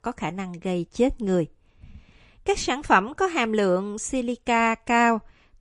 có khả năng gây chết người. Các sản phẩm có hàm lượng silica cao